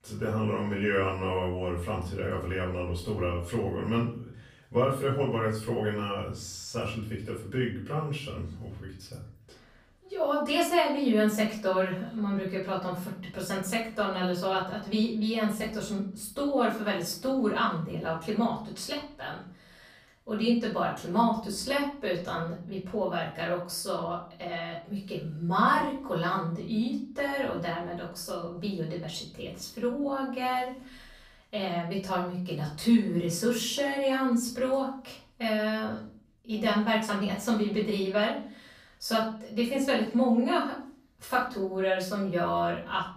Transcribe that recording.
Det handlar om miljön och vår framtida överlevnad och stora frågor. Men varför är hållbarhetsfrågorna särskilt viktiga för byggbranschen och på vilket sätt? Ja dels är vi ju en sektor, man brukar prata om 40 %-sektorn eller så, att, att vi, vi är en sektor som står för väldigt stor andel av klimatutsläppen. Och det är inte bara klimatutsläpp utan vi påverkar också eh, mycket mark och landytor och därmed också biodiversitetsfrågor. Eh, vi tar mycket naturresurser i anspråk eh, i den verksamhet som vi bedriver. Så att det finns väldigt många faktorer som gör att